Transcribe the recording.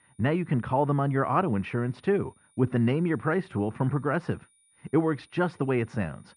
Now you can call them on your auto insurance too with the Name Your Price tool from Progressive. It works just the way it sounds.